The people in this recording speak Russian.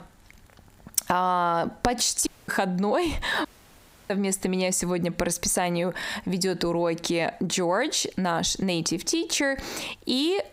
а, почти выходной, что вместо меня сегодня по расписанию ведет уроки Джордж, наш native teacher, и